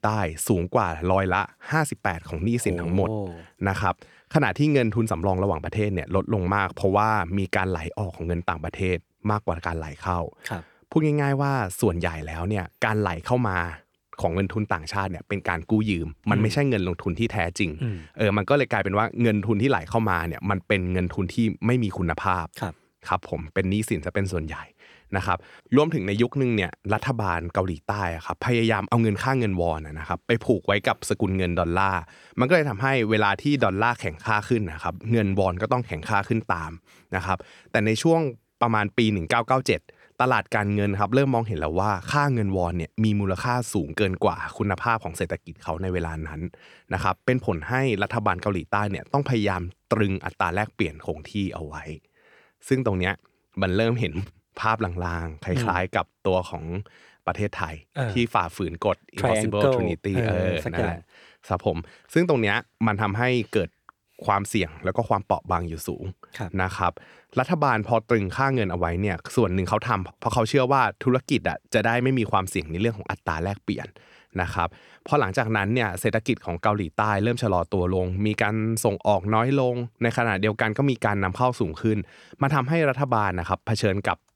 ใต้สูงกว่าร้อยละ58ของหนี้สินทั้งหมดนะครับขณะที่เงินทุนสำรองระหว่างประเทศเนี่ยลดลงมากเพราะว่ามีการไหลออกของเงินต่างประเทศมากกว่าการไหลเข้าพูดง่ายๆว่าส่วนใหญ่แล้วเนี่ยการไหลเข้ามาของเงินทุนต่างชาติเนี่ยเป็นการกู้ยืมมันไม่ใช่เงินลงทุนที่แท้จริงเออมันก็เลยกลายเป็นว่าเงินทุนที่ไหลเข้ามาเนี่ยมันเป็นเงินทุนที่ไม่มีคุณภาพครับผมเป็นหนี้สินจะเป็นส่วนใหญ่นะครับรวมถึงในยุคหนึ่งเนี่ยรัฐบาลเกาหลีใต้ครับพยายามเอาเงินค่าเงินวอนนะครับไปผูกไว้กับสกุลเงินดอลลาร์มันก็เลยทาให้เวลาที่ดอลลาร์แข่งค่าขึ้นนะครับเงินวอนก็ต้องแข่งค่าขึ้นตามนะครับแต่ในช่วงประมาณปี1997ตลาดการเงินครับเริ่มมองเห็นแล้วว่าค่าเงินวอนเนี่ยมีมูลค่าสูงเกินกว่าคุณภาพของเศรษฐกิจเขาในเวลานั้นนะครับเป็นผลให้รัฐบาลเกาหลีใต้เนี่ยต้องพยายามตรึงอัตราแลกเปลี่ยนคงที่เอาไว้ซึ่งตรงนี้มันเริ่มเห็นภาพลางๆคล้ายๆกับตัวของประเทศไทยที่ฝ่าฝืนกฎ Impossible Triangle. Trinity เออนะครับส,สับผมซึ่งตรงเนี้ยมันทำให้เกิดความเสี่ยงแล้วก็ความเปราะบางอยู่สูงนะครับรัฐบาลพอตรึงค่าเงินเอาไว้เนี่ยส่วนหนึ่งเขาทำเพราะเขาเชื่อว่าธุรกิจอะ่ะจะได้ไม่มีความเสี่ยงในเรื่องของอัตราแลกเปลี่ยนนะครับพอหลังจากนั้นเนี่ยเศรษฐกิจของเกาหลีใต้เริ่มชะลอตัวลงมีการส่งออกน้อยลงในขณะเดียวกันก็มีการนําเข้าสูงขึ้นมาทําให้รัฐบาลนะครับเผชิญกับ